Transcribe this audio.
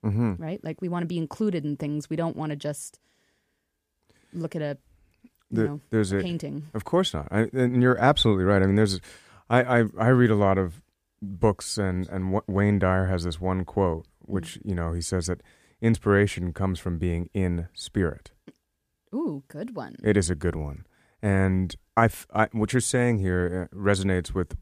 mm-hmm. right? Like we want to be included in things; we don't want to just look at a, you the, know, there's a, a painting. Of course not, I, and you're absolutely right. I mean, there's, I, I, I read a lot of books, and and what Wayne Dyer has this one quote, which mm-hmm. you know he says that. Inspiration comes from being in spirit. Ooh, good one. It is a good one. And I've, I, what you're saying here resonates with